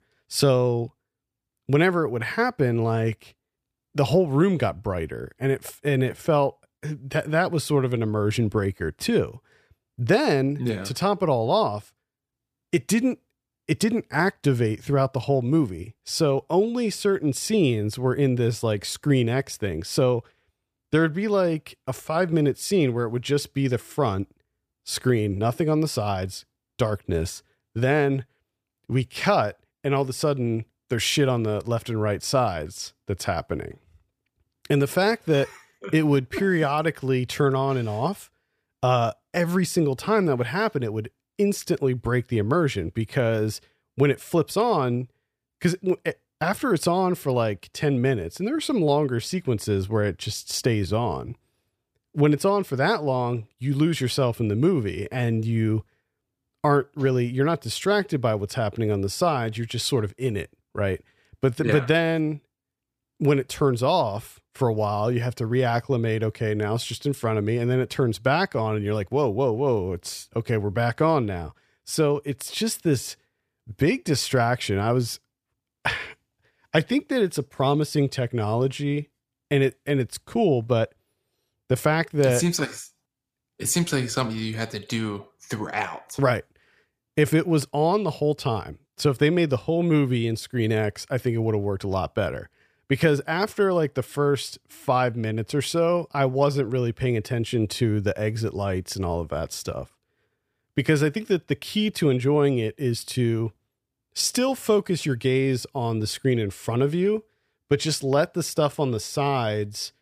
so whenever it would happen like the whole room got brighter and it and it felt that that was sort of an immersion breaker too then yeah. to top it all off, it didn't it didn't activate throughout the whole movie. So only certain scenes were in this like screen X thing. So there'd be like a 5 minute scene where it would just be the front screen, nothing on the sides, darkness. Then we cut and all of a sudden there's shit on the left and right sides that's happening. And the fact that it would periodically turn on and off uh, every single time that would happen it would instantly break the immersion because when it flips on because it, it, after it's on for like 10 minutes and there are some longer sequences where it just stays on when it's on for that long you lose yourself in the movie and you aren't really you're not distracted by what's happening on the side you're just sort of in it right But th- yeah. but then when it turns off for a while you have to reacclimate okay now it's just in front of me and then it turns back on and you're like whoa whoa whoa it's okay we're back on now so it's just this big distraction i was i think that it's a promising technology and it and it's cool but the fact that it seems like it seems like something you have to do throughout right if it was on the whole time so if they made the whole movie in screen x i think it would have worked a lot better because after like the first five minutes or so i wasn't really paying attention to the exit lights and all of that stuff because i think that the key to enjoying it is to still focus your gaze on the screen in front of you but just let the stuff on the sides